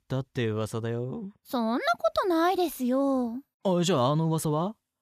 たって噂だよ。そんなことないですよ。おじゃああの噂は